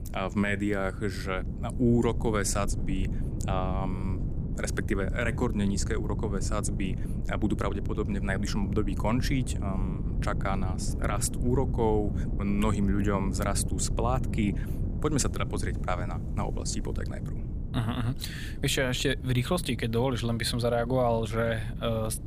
v médiách, že na úrokové sadzby um, respektíve rekordne nízke úrokové sadzby budú pravdepodobne v najbližšom období končiť. Čaká nás rast úrokov, mnohým ľuďom vzrastú splátky. Poďme sa teda pozrieť práve na, na oblasti hypoték najprv. Uh-huh. Ešte, ešte v rýchlosti, keď dovolíš, len by som zareagoval, že